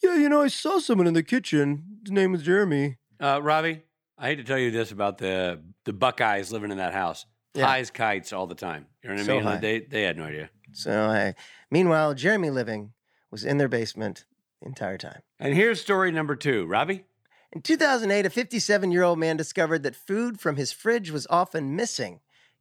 you know, I saw someone in the kitchen. His name was Jeremy. Uh, Robbie, I hate to tell you this about the, the Buckeyes living in that house. Pies, yeah. kites all the time. You know what I mean? So high. They, they had no idea. So, hey, meanwhile, Jeremy living was in their basement the entire time. And here's story number two Robbie? In 2008, a 57 year old man discovered that food from his fridge was often missing.